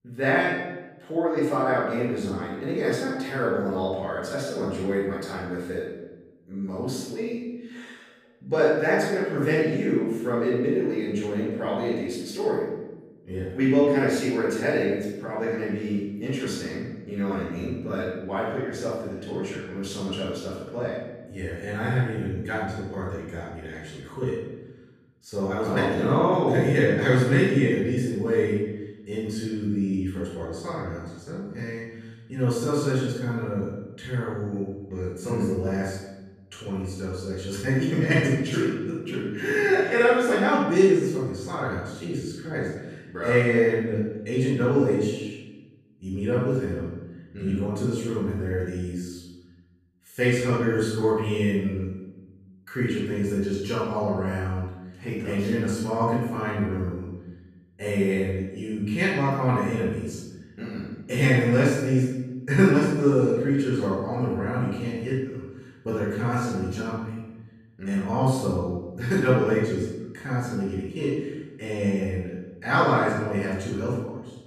that poorly thought out game design, and again, it's not terrible in all parts. I still enjoyed my time with it mostly, but that's going to prevent you from admittedly enjoying probably a decent story. Yeah. We both kind of see where it's heading. It's probably going to be interesting. You know what mm-hmm. I mean? But why put yourself through the torture when there's so much other stuff to play? Yeah. And I haven't even gotten to the part that got me to actually quit. So I was oh, making no. it, yeah, I was making it a decent way into the first part of the slaughterhouse. I said, like, okay. You know, stealth is kinda terrible, but mm. so is the last twenty stealth sections that you had. To true, do. true, true. And I'm just like, how big is this fucking slaughterhouse? Jesus Christ. Bro. And Agent Double H, you meet up with him, mm-hmm. and you go into this room and there are these face huggers, scorpion creature things that just jump all around. Hate those. And you're in a small confined room and you can't lock on to enemies. Mm-mm. And unless these unless the creatures are on the ground, you can't hit them, but they're constantly jumping. Mm. And also double H is constantly getting hit. And allies only have two health bars.